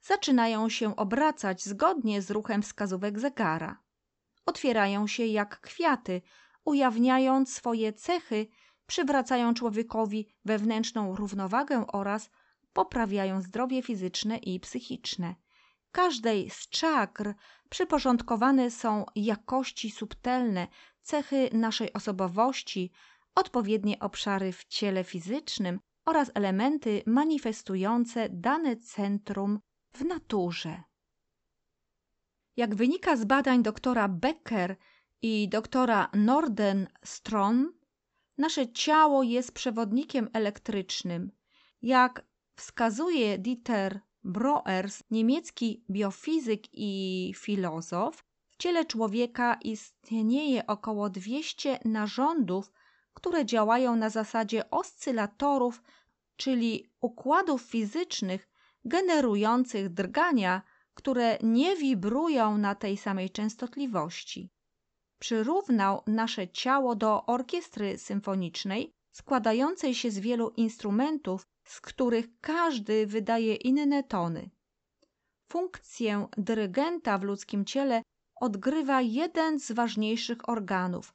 zaczynają się obracać zgodnie z ruchem wskazówek zegara. Otwierają się jak kwiaty, ujawniając swoje cechy, przywracają człowiekowi wewnętrzną równowagę oraz poprawiają zdrowie fizyczne i psychiczne. Każdej z czakr przyporządkowane są jakości subtelne, cechy naszej osobowości, Odpowiednie obszary w ciele fizycznym oraz elementy manifestujące dane centrum w naturze. Jak wynika z badań doktora Becker i doktora norden nasze ciało jest przewodnikiem elektrycznym. Jak wskazuje Dieter Broers, niemiecki biofizyk i filozof, w ciele człowieka istnieje około 200 narządów, które działają na zasadzie oscylatorów, czyli układów fizycznych, generujących drgania, które nie wibrują na tej samej częstotliwości. Przyrównał nasze ciało do orkiestry symfonicznej, składającej się z wielu instrumentów, z których każdy wydaje inne tony. Funkcję dyrygenta w ludzkim ciele odgrywa jeden z ważniejszych organów,